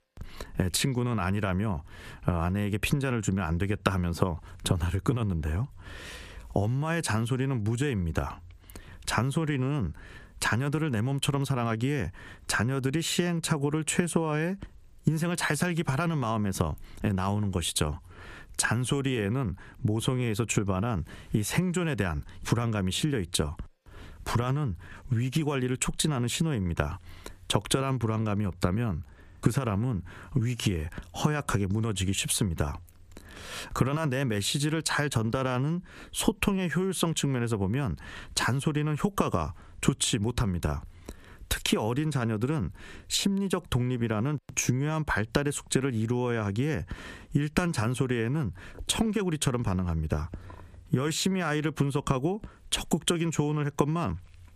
친구는 아니라며 아내에게 핀잔을 주면 안 되겠다하면서 전화를 끊었는데요. 엄마의 잔소리는 무죄입니다. 잔소리는 자녀들을 내 몸처럼 사랑하기에. 자녀들이 시행착오를 최소화해 인생을 잘 살기 바라는 마음에서 나오는 것이죠. 잔소리에는 모성애에서 출발한 이 생존에 대한 불안감이 실려 있죠. 불안은 위기관리를 촉진하는 신호입니다. 적절한 불안감이 없다면 그 사람은 위기에 허약하게 무너지기 쉽습니다. 그러나 내 메시지를 잘 전달하는 소통의 효율성 측면에서 보면 잔소리는 효과가 좋지 못합니다. 특히 어린 자녀들은 심리적 독립이라는 중요한 발달의 숙제를 이루어야 하기에 일단 잔소리에는 청개구리처럼 반응합니다. 열심히 아이를 분석하고 적극적인 조언을 했건만